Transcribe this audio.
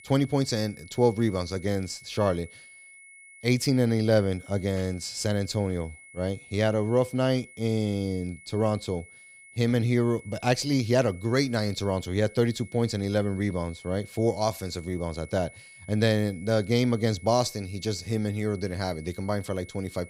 20 points and 12 rebounds against Charlotte 18 and 11 against San Antonio right he had a rough night in Toronto him and hero but actually he had a great night in Toronto he had 32 points and 11 rebounds right four offensive rebounds at that and then the game against Boston he just him and hero didn't have it they combined for like